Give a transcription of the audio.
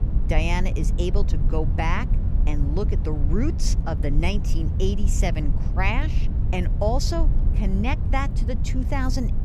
Diana is able to go back and look at the roots of the 1987 crash and also. Connect that to the